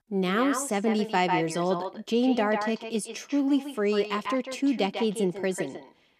Now 75 years old, Jane Dartick is truly free after two decades in prison.